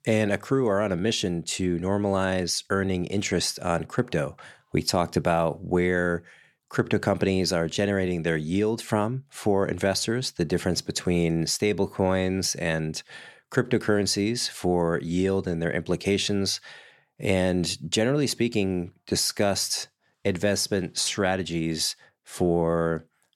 and Acru are on a mission to normalize earning interest on crypto. We talked about where crypto companies are generating their yield from for investors the difference between stable coins and cryptocurrencies for yield and their implications and generally speaking discussed investment strategies for